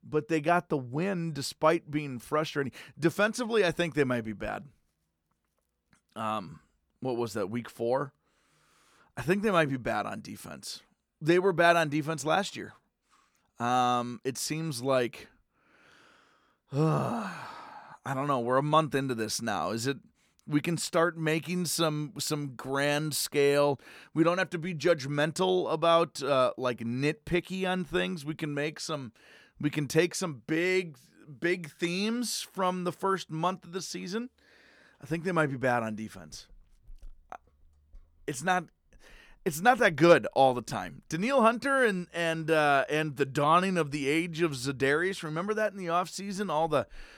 but they got the win despite being frustrating. Defensively, I think they might be bad. Um, what was that week four? I think they might be bad on defense. They were bad on defense last year. Um, it seems like. Uh, I don't know. We're a month into this now. Is it we can start making some some grand scale. We don't have to be judgmental about uh like nitpicky on things. We can make some we can take some big big themes from the first month of the season. I think they might be bad on defense. It's not it's not that good all the time. Daniel Hunter and and, uh, and the dawning of the age of Zadarius, remember that in the offseason? All the